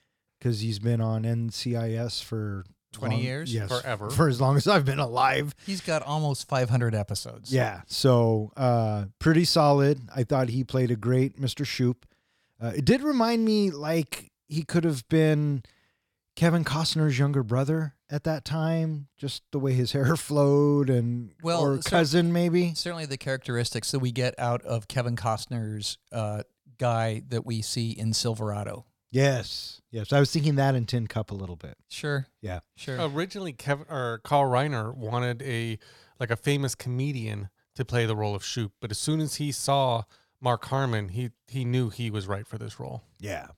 because he's been on ncis for 20 long, years yes, forever for as long as i've been alive he's got almost 500 episodes yeah so uh, pretty solid i thought he played a great mr shoop uh, it did remind me like he could have been Kevin Costner's younger brother at that time, just the way his hair flowed and well, or cer- cousin, maybe. Certainly the characteristics that we get out of Kevin Costner's uh, guy that we see in Silverado. Yes. Yes. Yeah. So I was thinking that in Tin Cup a little bit. Sure. Yeah. Sure. Originally Kevin or Carl Reiner wanted a like a famous comedian to play the role of Shoop, but as soon as he saw Mark Harmon, he he knew he was right for this role. Yeah,